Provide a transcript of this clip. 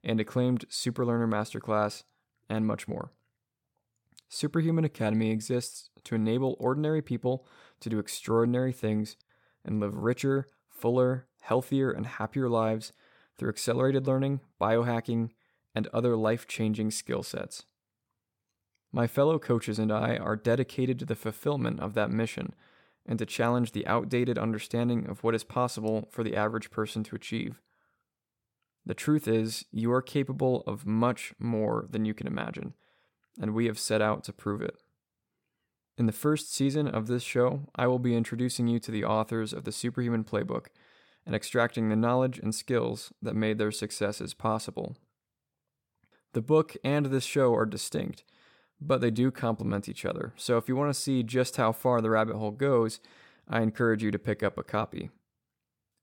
and acclaimed Superlearner Masterclass, and much more. Superhuman Academy exists to enable ordinary people to do extraordinary things and live richer, fuller, healthier, and happier lives through accelerated learning, biohacking, and other life changing skill sets. My fellow coaches and I are dedicated to the fulfillment of that mission and to challenge the outdated understanding of what is possible for the average person to achieve. The truth is, you are capable of much more than you can imagine. And we have set out to prove it. In the first season of this show, I will be introducing you to the authors of the Superhuman Playbook and extracting the knowledge and skills that made their successes possible. The book and this show are distinct, but they do complement each other, so if you want to see just how far the rabbit hole goes, I encourage you to pick up a copy.